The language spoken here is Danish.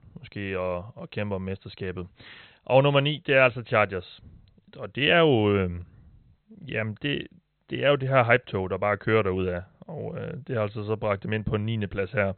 måske og, og kæmpe om mesterskabet. Og nummer 9 det er altså Chargers. Og det er jo øh, jamen det, det er jo det her hype tog der bare kører derud af. Og øh, det har altså så bragt dem ind på 9. plads her.